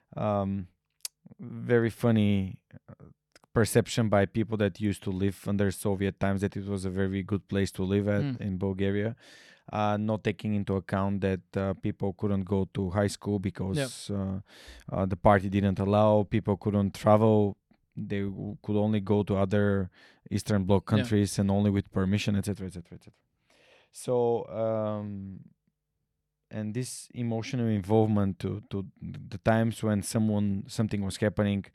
um very funny uh, perception by people that used to live under Soviet times that it was a very good place to live at mm. in Bulgaria, uh, not taking into account that uh, people couldn't go to high school because yeah. uh, uh, the party didn't allow, people couldn't travel, they w- could only go to other Eastern Bloc countries yeah. and only with permission, etc., etc., etc. So, um, and this emotional involvement to to the times when someone something was happening